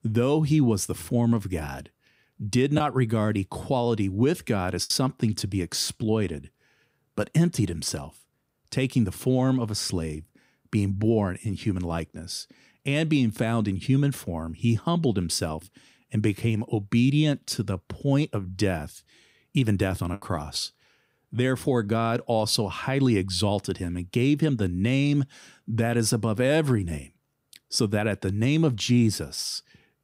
though he was the form of God, did not regard equality with God as something to be exploited, but emptied himself, taking the form of a slave, being born in human likeness. And being found in human form, he humbled himself and became obedient to the point of death, even death on a cross. Therefore, God also highly exalted him and gave him the name that is above every name, so that at the name of Jesus,